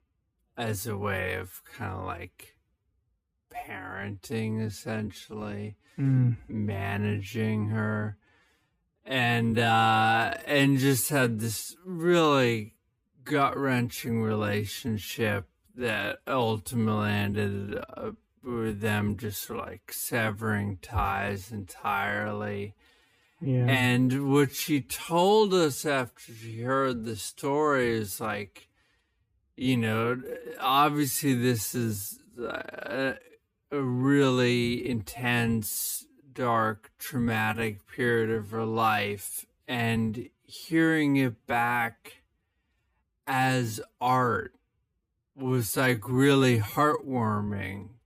as a way of kind of like parenting, essentially mm. managing her, and uh, and just had this really. Gut wrenching relationship that ultimately ended up with them just sort of like severing ties entirely. Yeah. And what she told us after she heard the story is like, you know, obviously this is a, a really intense, dark, traumatic period of her life. And hearing it back as art was like really heartwarming